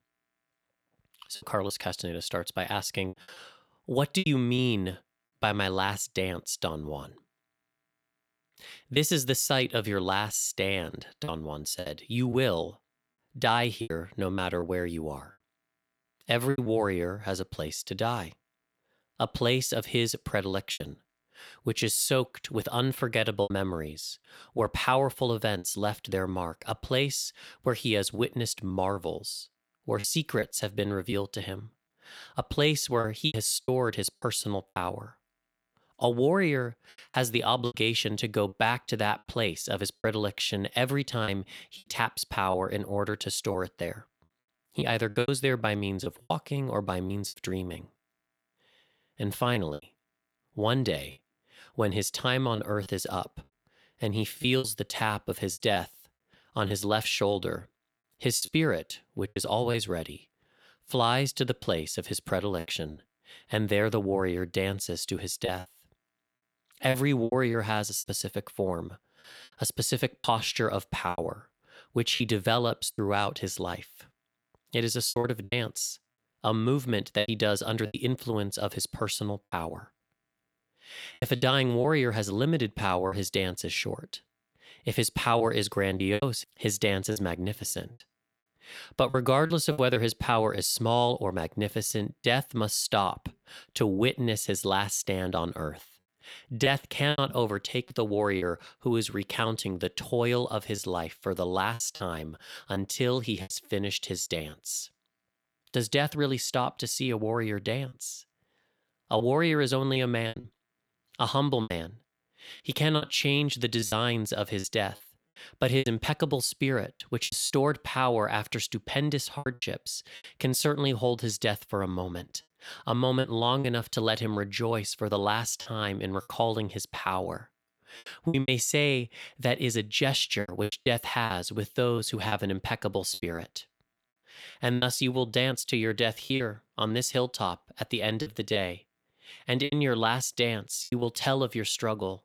So, Carlos Castaneda starts by asking, "What do you mean by my last dance, Don Juan?" This is the site of your last stand, Don Juan said. You will die here no matter where you are. Every warrior has a place to die, a place of his predilection, which is soaked with unforgettable memories, where powerful events left their mark, a place where he has witnessed marvels, where secrets have been revealed to him, a place where he has stored his personal power. A warrior has the obligation to go back to that place of his predilection every time he taps power in order to store it there. He either goes there by means of walking or by means of dreaming. And finally, one day, when his time on earth is up and he feels the tap of his death on his left shoulder, his spirit, which is always ready, flies to the place of his predilection, and there the warrior dances to his death. Every warrior has a specific form, a specific posture of power, which he develops throughout his life. It is a sort of dance, a movement that he does under the influence of his personal power. If a dying warrior has limited power, his dance is short. If his power is grandiose, his dance is magnificent. But regardless of whether his power is small or magnificent, death must stop to witness his last stand on earth. Death cannot overtake the warrior who is recounting the toil of his life for the last time until he has finished his dance. Does death really stop to see a warrior dance? A warrior is only a man, a humble man. He cannot change the designs of his death, but his impeccable spirit, which has stored power after stupendous hardships, can certainly hold his death for a moment. A moment long enough to let him rejoice for the last time in recalling his power. We may say that is a gesture which death has with those who have an impeccable spirit. And thus you will dance to your death here on this hilltop at the end of the day. And in your last dance you will tell of your struggle,